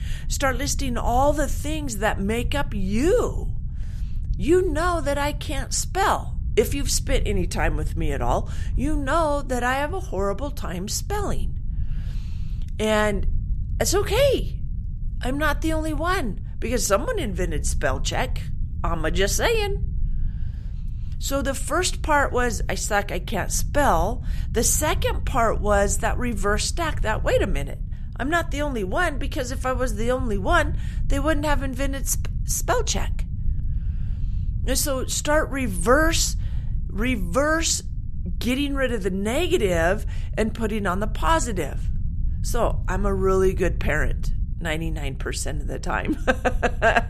Start listing all the things that make up you. You know that I can't spell. If you've spent any time with me at all, you know that I have a horrible time spelling. And it's okay. I'm not the only one because someone invented spell check. I'm just saying. So, the first part was, I suck, I can't spell. The second part was that reverse stack that wait a minute, I'm not the only one because if I was the only one, they wouldn't have invented spell check. So, start reverse, reverse, getting rid of the negative and putting on the positive. So, I'm a really good parent 99% of the time.